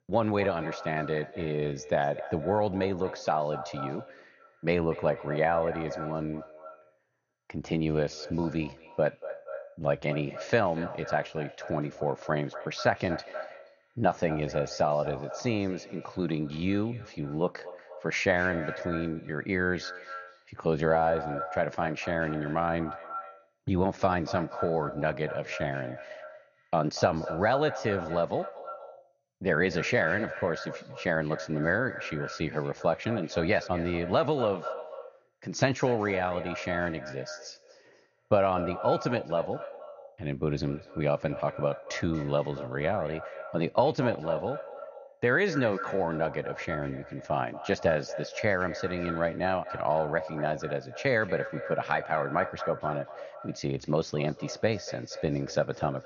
one way to understand it is that the world may look solid to you, may look like reality is one continuous movie, but like any film, it's actually 24 frames per second. Nothing is as solid as it seems, including you. If you look for Sharon between your ears, if you close your eyes and try to find Sharon in your mind, you won't find some core nugget of Sharon. On some relative level, there is a Sharon. Of course, if Sharon looks in the mirror, she will see her reflection. And so, yes, on the level of consensual reality, Sharon exists. But on the ultimate level, and in Buddhism, we often talk about two levels of reality, on the ultimate level, there is no core nugget of sharing you can find, just as this chair I'm sitting in right now. can all recognize it as a chair, but if we put a high-powered microscope on it, we'd see it's mostly empty space and spinning subatomic